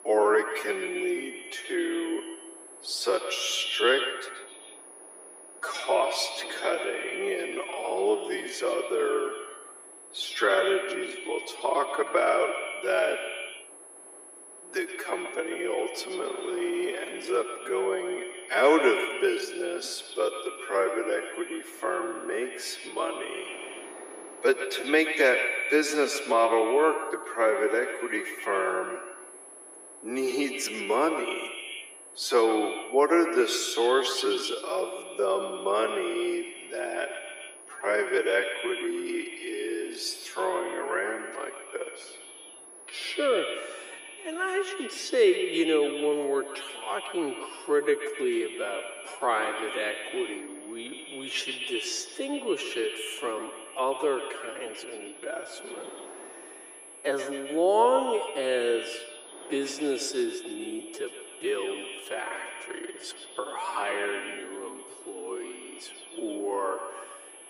or it can lead to such strict cost cutting and all of these other strategies we'll talk about that the company ultimately ends up going out of business but the private equity firm makes money but to make that business model work the private equity firm needs money so what are the sources of the money that private equity is throwing around like this sure and i should say you know when we're talking critically about private equity we, we should distinguish it from other kinds of investment as long as businesses need to build factories or hire new employees or